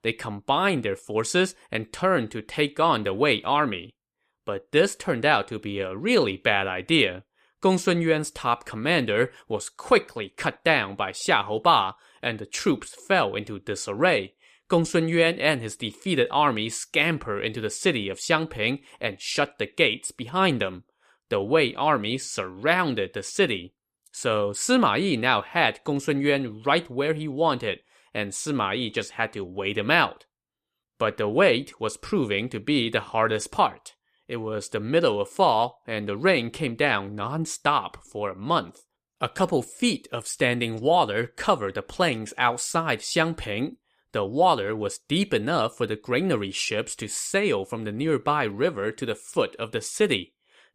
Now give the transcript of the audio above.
they combined their forces and turned to take on the Wei army but this turned out to be a really bad idea. Gongsun Yuan's top commander was quickly cut down by Xiahou Ba, and the troops fell into disarray. Gongsun Yuan and his defeated army scamper into the city of Xiangping and shut the gates behind them. The Wei army surrounded the city, so Sima Yi now had Gongsun Yuan right where he wanted, and Sima Yi just had to wait him out. But the wait was proving to be the hardest part. It was the middle of fall and the rain came down non-stop for a month. A couple feet of standing water covered the plains outside Xiangping. The water was deep enough for the granary ships to sail from the nearby river to the foot of the city.